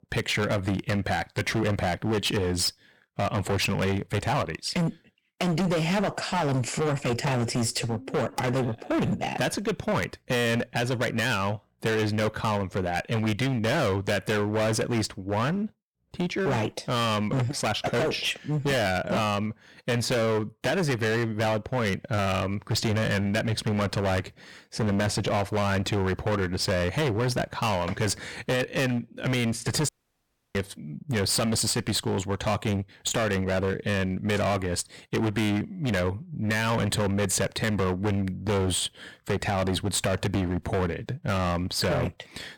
picture of the impact, the true impact, which is uh, unfortunately fatalities. And and do they have a column for fatalities to report? Are they reporting that? That's a good point. And as of right now, there is no column for that. And we do know that there was at least one. Teacher. Right. Um, mm-hmm. Slash coach. coach. Mm-hmm. Yeah. yeah. Um, and so that is a very valid point, um, Christina. And that makes me want to like send a message offline to a reporter to say, hey, where's that column? Because, and, and I mean, statistically if, you know, some Mississippi schools were talking, starting rather in mid August, it would be, you know, now until mid September when those fatalities would start to be reported. Um, so, right.